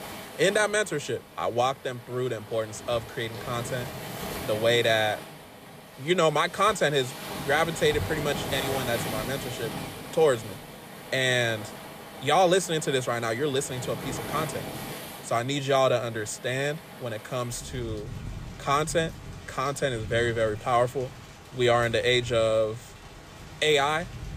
in that mentorship, I walked them through the importance of creating content the way that, you know, my content has gravitated pretty much anyone that's in my mentorship towards me. And y'all listening to this right now, you're listening to a piece of content. So I need y'all to understand when it comes to content, content is very, very powerful. We are in the age of AI,